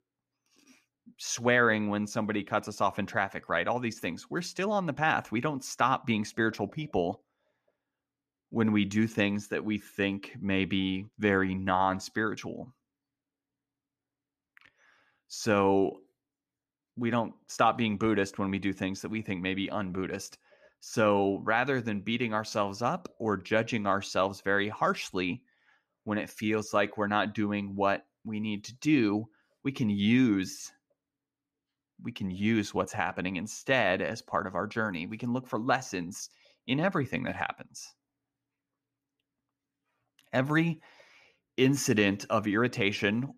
swearing when somebody cuts us off in traffic, right? All these things. We're still on the path. We don't stop being spiritual people when we do things that we think may be very non spiritual. So we don't stop being Buddhist when we do things that we think may be un Buddhist. So rather than beating ourselves up or judging ourselves very harshly when it feels like we're not doing what we need to do, we can use we can use what's happening instead as part of our journey. We can look for lessons in everything that happens. Every incident of irritation